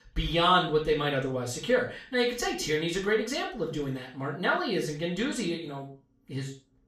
beyond what they might otherwise secure. Now, you could say Tierney's a great example of doing that. Martinelli is, in Ganduzi, you know, his